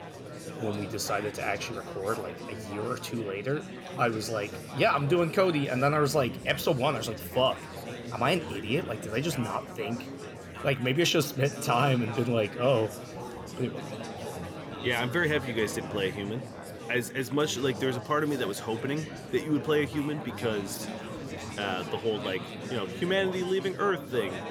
when we decided to actually record, like a year or two later, I was like, Yeah, I'm doing Cody. And then I was like, episode one, I was like, fuck. Am I an idiot? Like, did I just not think like maybe I should have spent time and been like, oh but it worked out. Yeah, I'm very happy you guys didn't play a human. As as much like there was a part of me that was hoping that you would play a human because uh, the whole like you know humanity leaving earth thing